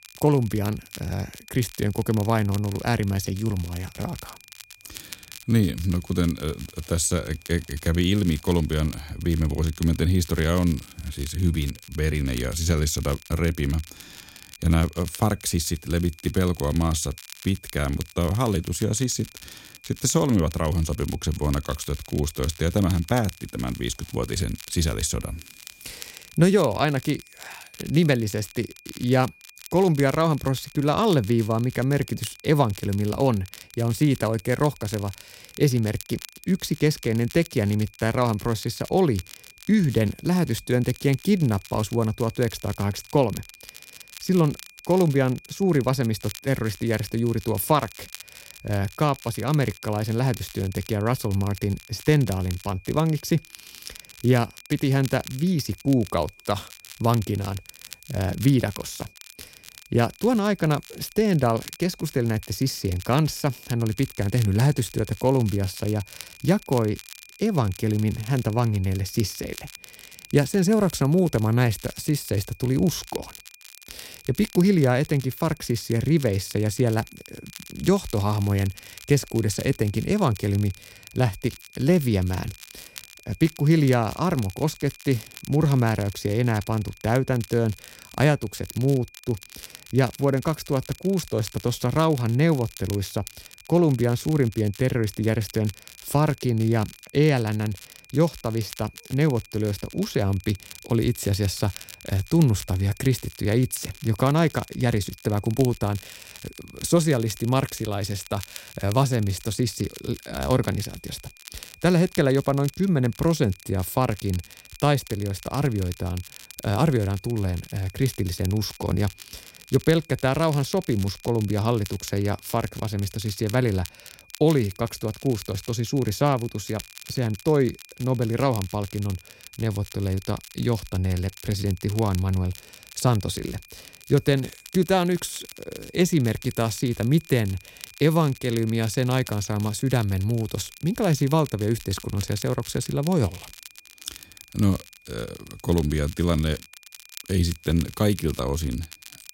Kolumbian äh, kristyön kokema vaino on ollut äärimmäisen julmaa ja raakaa. Niin, no kuten tässä kävi ilmi, Kolumbian viime vuosikymmenten historia on siis hyvin verinen ja sisällissodan repimä. Ja nämä farksissit levitti pelkoa maassa pitkään, mutta hallitus ja sissit sitten solmivat rauhansopimuksen vuonna 2016 ja tämähän päätti tämän 50-vuotisen sisällissodan. No joo, ainakin nimellisesti ja Kolumbian rauhanprosessi kyllä alleviivaa, mikä merkitys evankeliumilla on ja on siitä oikein rohkaiseva esimerkki. Yksi keskeinen tekijä nimittäin rauhanprosessissa oli yhden lähetystyöntekijän kidnappaus vuonna 1983. Silloin Kolumbian suuri vasemmistoterroristijärjestö juuri tuo FARC kaappasi amerikkalaisen lähetystyöntekijän Russell Martin Stendalin panttivangiksi ja piti häntä viisi kuukautta vankinaan viidakossa – ja tuon aikana Stendal keskusteli näiden sissien kanssa. Hän oli pitkään tehnyt lähetystyötä Kolumbiassa ja jakoi evankeliumin häntä vangineille sisseille. Ja sen seurauksena muutama näistä sisseistä tuli uskoon. Ja pikkuhiljaa etenkin farksissien riveissä ja siellä johtohahmojen keskuudessa etenkin evankeliumi lähti leviämään. Pikkuhiljaa armo kosketti, murhamääräyksiä ei enää pantu täytäntöön, ajatukset muuttu ja vuoden 2016 tuossa rauhan neuvotteluissa Kolumbian suurimpien terroristijärjestöjen Farkin ja ELNn johtavista neuvottelijoista useampi oli itse asiassa tunnustavia kristittyjä itse, joka on aika järisyttävää, kun puhutaan sosialistimarksilaisesta organisaatiosta. Tällä hetkellä jopa noin 10 prosenttia Farkin taistelijoista arvioidaan tulleen kristilliseen uskoon ja jo pelkkä tämä rauhan sopimus Kolumbian hallituksen ja fark vasemmistosissien välillä oli 2016 tosi suuri saavutus ja sehän toi Nobelin rauhanpalkinnon neuvottelijoita johtaneelle presidentti Juan Manuel Santosille. Joten kyllä tämä on yksi esimerkki taas siitä, miten evankeliumi sen aikaan saama sydämen muutos, minkälaisia valtavia yhteiskunnallisia seurauksia sillä voi olla? No, Kolumbian tilanne ei sitten kaikilta osin